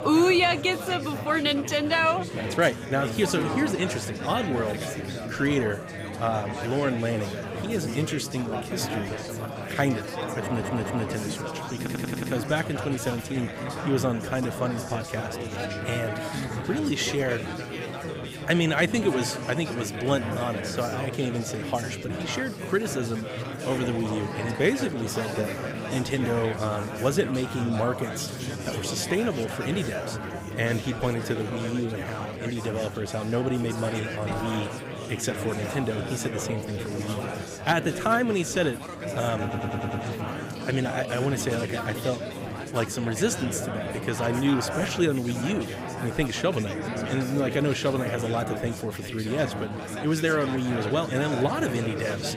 OUYA gets it before Nintendo. That's right. Now here, so oh. here's the interesting. Oddworld creator um Lauren Lanning. He has interesting like history, kind of with Nintendo Switch because back in 2017 he was on Kind of Funny's podcast and he really shared i mean i think it was i think it was blunt and honest so I, I can't even say harsh but he shared criticism over the wii u and he basically said that nintendo um, wasn't making markets that were sustainable for indie devs and he pointed to the wii u and how indie developers how nobody made money on wii except for nintendo and he said the same thing for wii u at the mm-hmm. time when he said it um, i mean i, I want to say like i, I felt like some resistance to that because I knew, especially on Wii U, I mean, think of Shovel Knight and like, I know Shovel Knight has a lot to thank for for 3DS, but it was there on Wii U as well. And a lot of indie devs